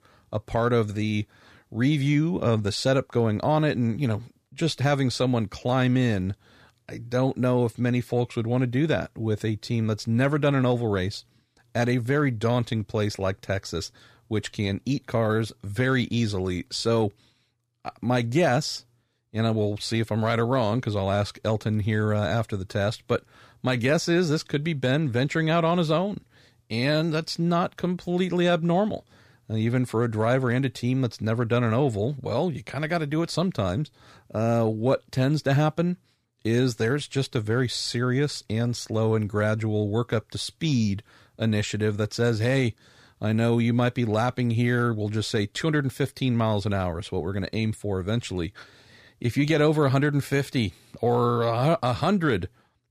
a part of the. Review of the setup going on it, and you know, just having someone climb in. I don't know if many folks would want to do that with a team that's never done an oval race at a very daunting place like Texas, which can eat cars very easily. So, my guess, and I will see if I'm right or wrong because I'll ask Elton here uh, after the test, but my guess is this could be Ben venturing out on his own, and that's not completely abnormal. Even for a driver and a team that's never done an oval, well, you kind of got to do it sometimes. Uh, what tends to happen is there's just a very serious and slow and gradual work up to speed initiative that says, hey, I know you might be lapping here, we'll just say 215 miles an hour is what we're going to aim for eventually. If you get over 150 or 100